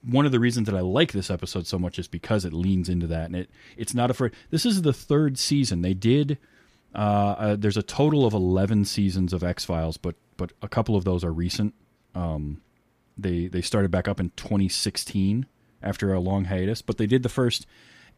one of the reasons that I like this episode so much is because it leans into that, and it, it's not afraid. This is the third season. They did, uh, a, there's a total of 11 seasons of X-Files, but, but a couple of those are recent. Um, they, they started back up in 2016 after a long hiatus, but they did the first